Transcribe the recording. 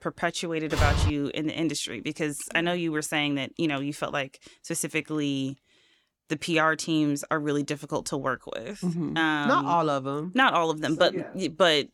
perpetuated about you in the industry? because I know you were saying that you know, you felt like specifically the PR teams are really difficult to work with. Mm-hmm. Um, not all of them, not all of them, so, but yeah. but